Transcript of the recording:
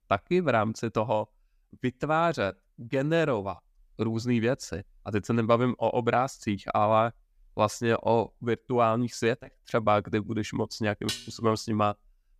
taky v rámci toho vytvářet, generovat různé věci a teď se nebavím o obrázcích, ale vlastně o virtuálních světech třeba, kdy budeš moc nějakým způsobem s nima,